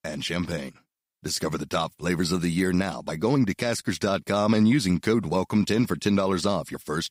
and champagne. Discover the top flavors of the year now by going to Caskers.com and using code WELCOME10 for $10 off your